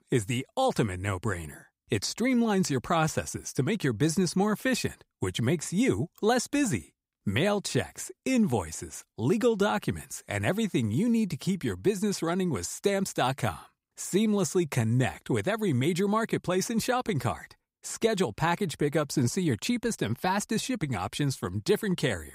is the ultimate no-brainer. It streamlines your processes to make your business more efficient, which makes you less busy. Mail checks, invoices, legal documents, and everything you need to keep your business running with Stamps.com. Seamlessly connect with every major marketplace and shopping cart. Schedule package pickups and see your cheapest and fastest shipping options from different